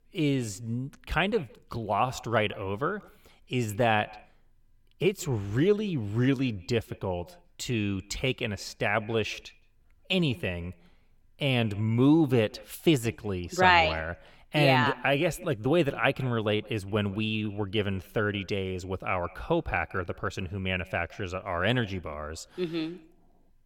is kind of glossed right over is that it's really, really difficult to take an established anything. And move it physically somewhere. Right. And yeah. I guess, like, the way that I can relate is when we were given 30 days with our co-packer, the person who manufactures our energy bars. Mm-hmm.